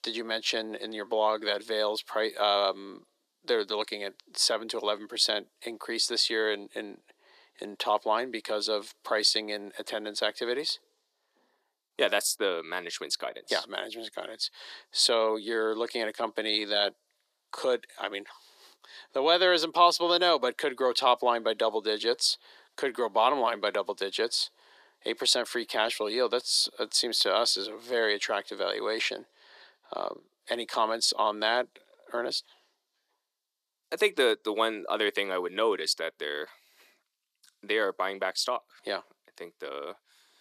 Did you mention in your blog that Vale's price? Um, they're they're looking at seven to eleven percent increase this year and and in top line because of pricing and attendance activities yeah that's the management's guidance yeah management's guidance so you're looking at a company that could i mean the weather is impossible to know but could grow top line by double digits could grow bottom line by double digits 8% free cash flow yield thats that seems to us is a very attractive valuation um, any comments on that ernest i think the, the one other thing i would note is that there They are buying back stock. Yeah, I think the